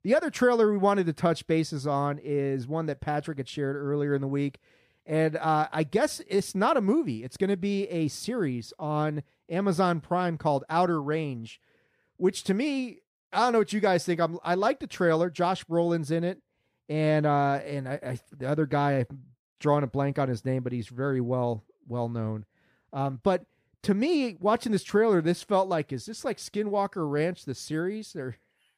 the other trailer we wanted to touch bases on is one that patrick had shared earlier in the week and uh, i guess it's not a movie it's going to be a series on amazon prime called outer range which to me I don't know what you guys think. I'm I like the trailer. Josh Roland's in it. And uh and I, I the other guy i drawn a blank on his name, but he's very well, well known. Um, but to me, watching this trailer, this felt like is this like Skinwalker Ranch, the series or